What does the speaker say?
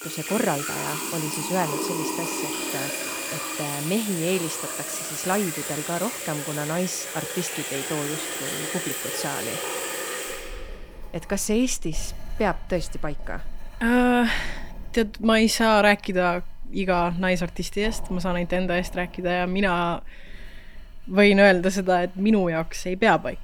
korraldaja oli siis öelnud sellist asja , et et mehi eelistatakse siis laividel ka rohkem , kuna naisartistid ei too justkui publikut saali . et kas see Eestis peab tõesti paika uh, ? Tead , ma ei saa rääkida iga naisartisti eest , ma saan ainult enda eest rääkida ja mina võin öelda seda , et minu jaoks ei pea